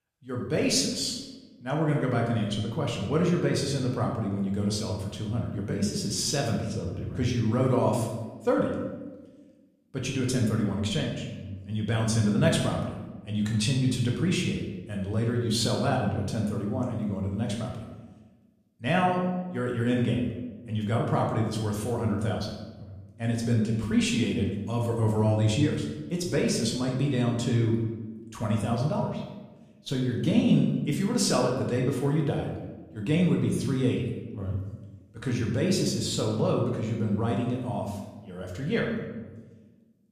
your basis now we're going to go back and answer the question what is your basis in the property when you go to sell it for 200 your basis is 70 because 70, right. you wrote off 30 but you do a 1031 exchange mm-hmm. and you bounce into the next property and you continue to depreciate and later you sell that into a 1031 and you go into the next property now you're at your end game, and you've got a property that's worth four hundred thousand, right. and it's been depreciated over over all these years. Its basis might be down to twenty thousand dollars. So your gain, if you were to sell it the day before you died, your gain would be three eighty, right? Because your basis is so low because you've been writing it off year after year. Right.